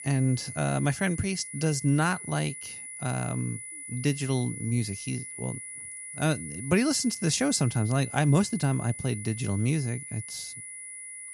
and uh, my friend priest does not like um, digital music he's well uh, but he listens to the show sometimes like i most of the time i play digital music it's